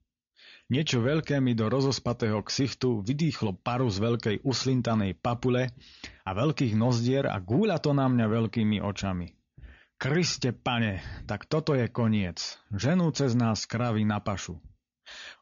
Niečo veľké mi do rozospatého ksichtu vydýchlo paru z veľkej uslintanej papule a veľkých nozdier a gúľa to na mňa veľkými očami. Kriste pane, tak toto je koniec. Ženú cez nás kravy na pašu.